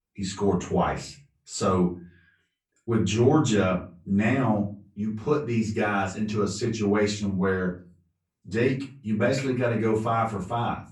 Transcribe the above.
He scored twice. So with Georgia, now you put these guys into a situation where Jake, you basically got to go five for five.